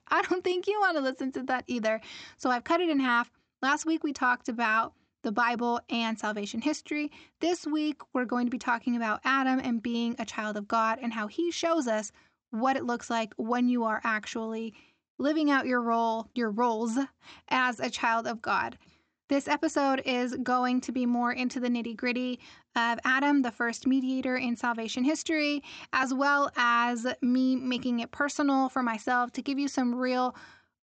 I don't think you want to listen to that either. So I've cut it in half. Last week, we talked about. The Bible and Salvation History. This week, we're going to be talking about Adam and being a child of God and how he shows us what it looks like when you are actually living out your role, your roles, as a child of God. This episode is going to be more into the nitty gritty of Adam, the first mediator in Salvation History, as well as me making it personal for myself to give you some real